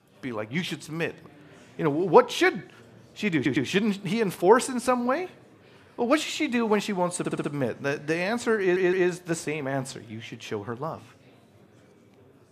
be like you should submit you know what should she do shouldn't he enforce in some way well what should she do when she won't submit the, the answer is the same answer you should show her love